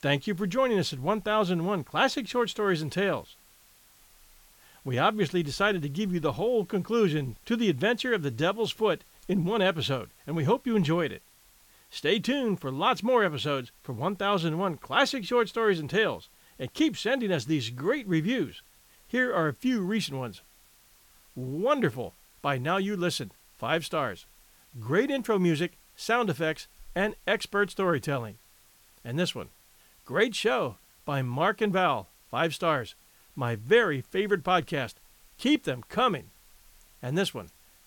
Thank you for joining us at 1001 Classic Short Stories and Tales. We obviously decided to give you the whole conclusion to The Adventure of the Devil's Foot in one episode, and we hope you enjoyed it. Stay tuned for lots more episodes for 1001 Classic Short Stories and Tales, and keep sending us these great reviews. Here are a few recent ones Wonderful! By Now You Listen! Five stars. Great intro music, sound effects, and expert storytelling. And this one. Great show by Mark and Val, five stars, my very favorite podcast. Keep them coming. And this one,